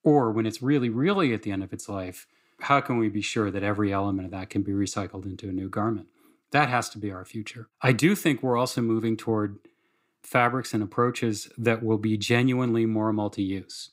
Or when it's really really at the end of its life, how can we be sure that every element of that can be recycled into a new garment? That has to be our future. I do think we're also moving toward fabrics and approaches that will be genuinely more multi use,